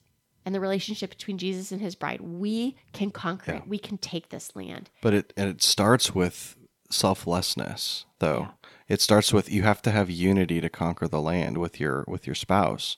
and the relationship between Jesus and his bride we can conquer yeah. it. we can take this land but it and it starts with selflessness though yeah. it starts with you have to have unity to conquer the land with your with your spouse